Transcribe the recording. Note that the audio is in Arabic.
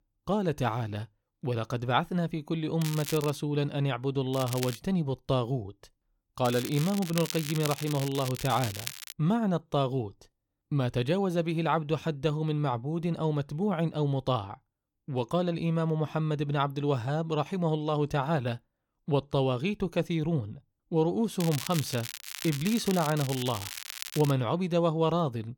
قال تعالى: ولقد بعثنا في كل امه رسولا ان اعبدوا الله واجتنبوا الطاغوت. قال الامام ابن القيم رحمه الله تعالى: معنى الطاغوت ما تجاوز به العبد حده من معبود او متبوع او مطاع. وقال الامام محمد بن عبد الوهاب رحمه الله تعالى: والطواغيت كثيرون، ورؤوسهم خمسه. ابليس لعنه الله، ومن عبد وهو راض،